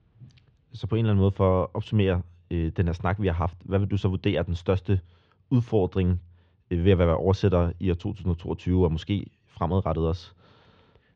Så på en eller anden måde, for at optimere øh, den her snak, vi har haft, hvad vil du så vurdere er den største udfordring øh, ved at være oversætter i år 2022, og måske fremadrettet også?